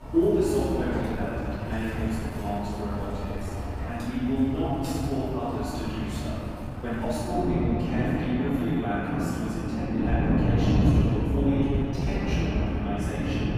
or the software we develop that enables advanced robotics, and we will not support others to do so. When possible, we will carefully review our customers' intended applications to avoid potential weaponization.